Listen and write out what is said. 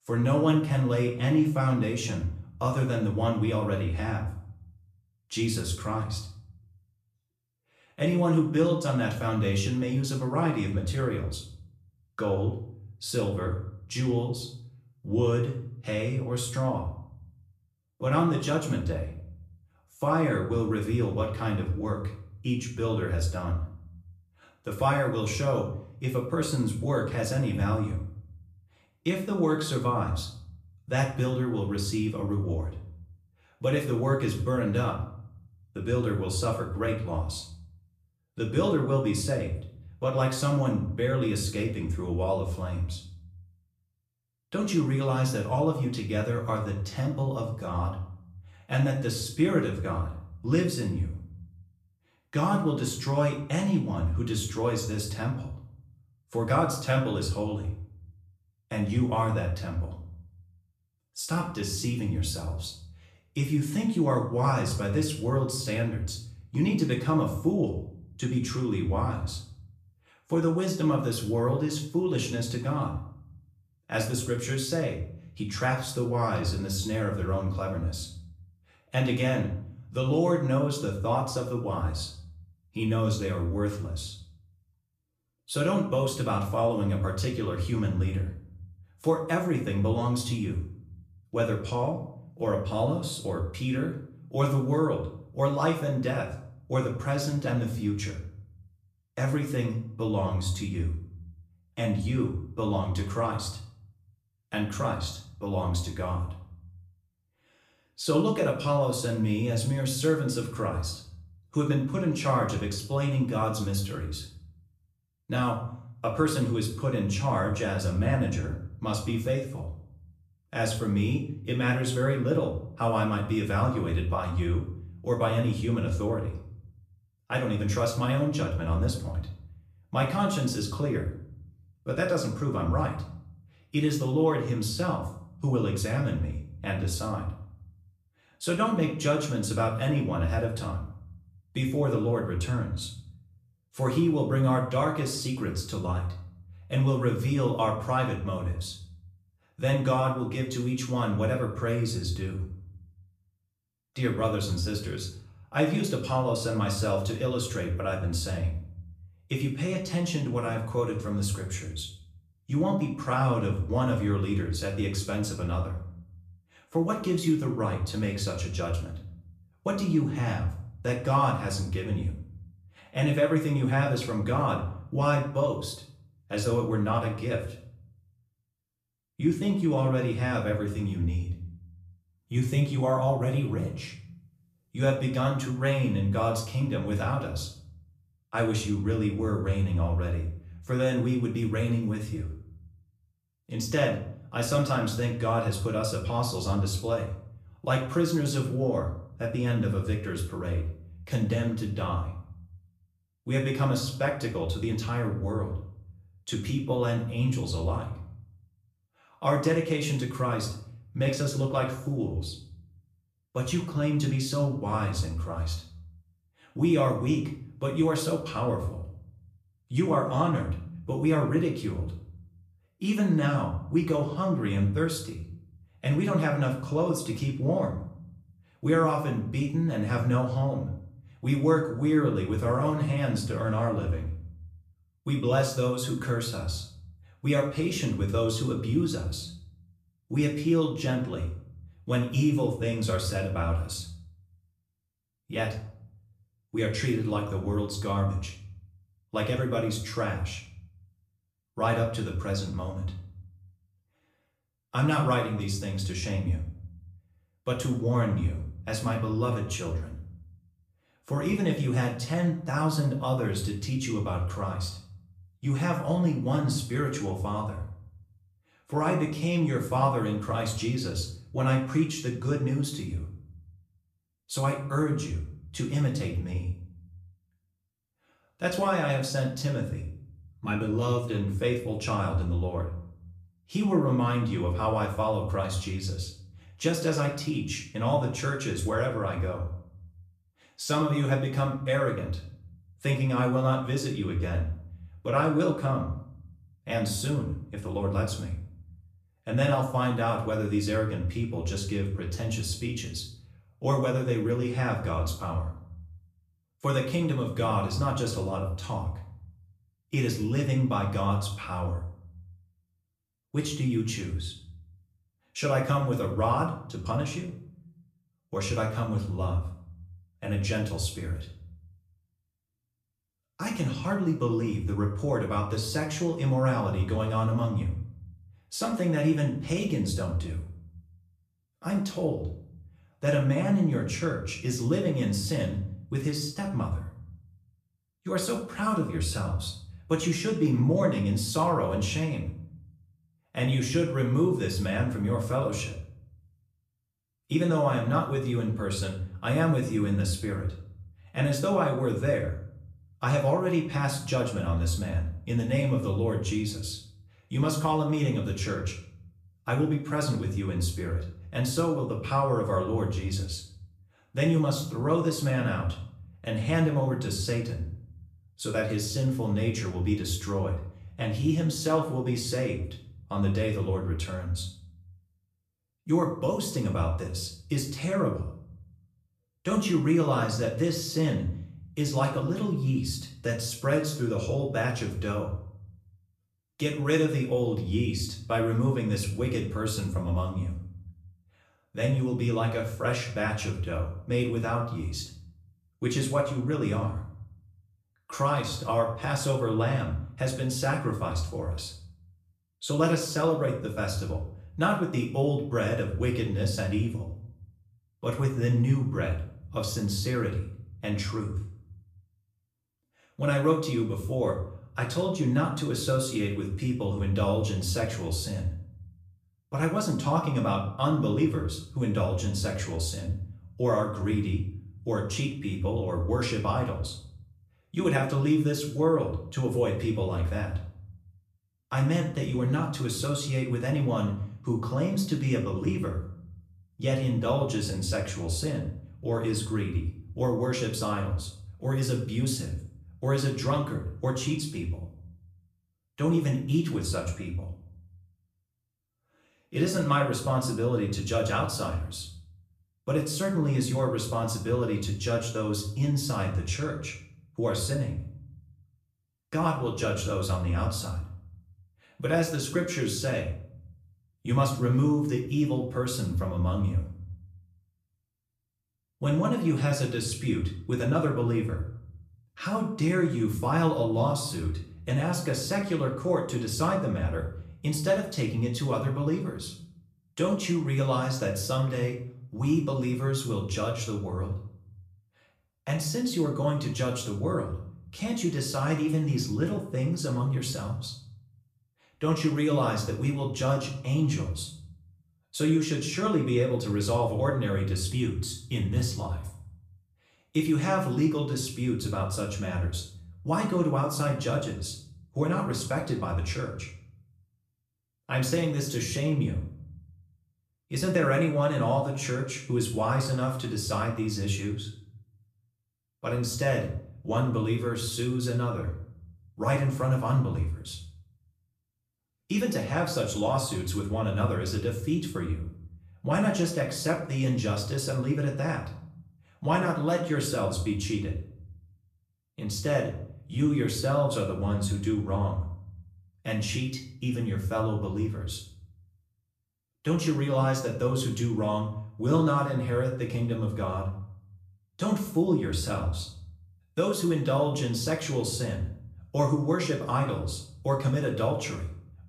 For no one can lay any foundation other than the one we already have Jesus Christ. Anyone who builds on that foundation may use a variety of materials. Gold, silver, jewels, wood, hay, or straw. But on the judgment day, fire will reveal what kind of work each builder has done. The fire will show if a person's work has any value. If the work survives, that builder will receive a reward. But if the work is burned up, the builder will suffer great loss. The builder will be saved. But like someone barely escaping through a wall of flames. Don't you realize that all of you together are the temple of God, and that the Spirit of God lives in you? God will destroy anyone who destroys this temple, for God's temple is holy, and you are that temple. Stop deceiving yourselves. If you think you are wise by this world's standards, you need to become a fool to be truly wise. For the wisdom of this world is foolishness to God. As the scriptures say, He traps the wise in the snare of their own cleverness. And again, the Lord knows the thoughts of the wise, He knows they are worthless. So don't boast about following a particular human leader, for everything belongs to you, whether Paul, or Apollos, or Peter, or the world, or life and death, or the present and the future. Everything Belongs to you, and you belong to Christ, and Christ belongs to God. So look at Apollos and me as mere servants of Christ, who have been put in charge of explaining God's mysteries. Now, a person who is put in charge as a manager must be faithful. As for me, it matters very little how I might be evaluated by you or by any human authority. I don't even trust my own judgment on this point. My conscience is clear, but that doesn't prove I'm right. It is the Lord Himself who will examine me and decide. So don't make judgments about anyone ahead of time, before the Lord returns, for He will bring our darkest secrets to light and will reveal our private motives. Then God will give to each one whatever praise is due. Dear brothers and sisters, I've used Apollos and myself to illustrate what I've been saying. If you pay attention to what I have quoted from the Scriptures, you won't be proud of one of your leaders at the expense of another. For what gives you the right to make such a judgment? What do you have that God hasn't given you? And if everything you have is from God, why boast as though it were not a gift? You think you already have everything you need, you think you are already rich. You have begun to reign in God's kingdom without us. I wish you really were reigning already, for then we would be reigning with you. Instead, I sometimes think God has put us apostles on display, like prisoners of war at the end of a victor's parade, condemned to die. We have become a spectacle to the entire world, to people and angels alike. Our dedication to Christ makes us look like fools, but you claim to be so wise in Christ. We are weak. But you are so powerful. You are honored, but we are ridiculed. Even now we go hungry and thirsty, and we don't have enough clothes to keep warm. We are often beaten and have no home. We work wearily with our own hands to earn our living. We bless those who curse us, we are patient with those who abuse us. We appeal gently when evil things are said about us. Yet, we are treated like the world's garbage, like everybody's trash, right up to the present moment. I'm not writing these things to shame you, but to warn you, as my beloved children. For even if you had 10,000 others to teach you about Christ, you have only one spiritual father. For I became your father in Christ Jesus when I preached the good news to you. So I urge you. To imitate me. That's why I have sent Timothy, my beloved and faithful child in the Lord. He will remind you of how I follow Christ Jesus, just as I teach in all the churches wherever I go. Some of you have become arrogant, thinking I will not visit you again, but I will come, and soon, if the Lord lets me. And then I'll find out whether these arrogant people just give pretentious speeches. Or whether they really have God's power. For the kingdom of God is not just a lot of talk, it is living by God's power. Which do you choose? Should I come with a rod to punish you? Or should I come with love and a gentle spirit? I can hardly believe the report about the sexual immorality going on among you, something that even pagans don't do. I'm told, that a man in your church is living in sin with his stepmother. You are so proud of yourselves, but you should be mourning in sorrow and shame. And you should remove this man from your fellowship. Even though I am not with you in person, I am with you in the Spirit. And as though I were there, I have already passed judgment on this man in the name of the Lord Jesus. You must call a meeting of the church. I will be present with you in spirit. And so will the power of our Lord Jesus. Then you must throw this man out and hand him over to Satan so that his sinful nature will be destroyed and he himself will be saved on the day the Lord returns. Your boasting about this is terrible. Don't you realize that this sin is like a little yeast that spreads through the whole batch of dough? Get rid of the old yeast by removing this wicked person from among you. Then you will be like a fresh batch of dough made without yeast, which is what you really are. Christ, our Passover lamb, has been sacrificed for us. So let us celebrate the festival, not with the old bread of wickedness and evil, but with the new bread of sincerity and truth. When I wrote to you before, I told you not to associate with people who indulge in sexual sin. But I wasn't talking about unbelievers who indulge in sexual sin, or are greedy, or cheat people, or worship idols. You would have to leave this world to avoid people like that. I meant that you are not to associate with anyone who claims to be a believer, yet indulges in sexual sin, or is greedy, or worships idols, or is abusive, or is a drunkard, or cheats people. Don't even eat with such people. It isn't my responsibility to judge outsiders, but it certainly is your responsibility to judge those inside the church who are sinning. God will judge those on the outside. But as the scriptures say, you must remove the evil person from among you. When one of you has a dispute with another believer, how dare you file a lawsuit and ask a secular court to decide the matter? Instead of taking it to other believers, don't you realize that someday we believers will judge the world? And since you are going to judge the world, can't you decide even these little things among yourselves? Don't you realize that we will judge angels? So you should surely be able to resolve ordinary disputes in this life. If you have legal disputes about such matters, why go to outside judges who are not respected by the church? I'm saying this to shame you. Isn't there anyone in all the church who is wise enough to decide these issues? But instead, one believer sues another, right in front of unbelievers. Even to have such lawsuits with one another is a defeat for you. Why not just accept the injustice and leave it at that? Why not let yourselves be cheated? Instead, you yourselves are the ones who do wrong and cheat. Even your fellow believers. Don't you realize that those who do wrong will not inherit the kingdom of God? Don't fool yourselves. Those who indulge in sexual sin, or who worship idols, or commit adultery,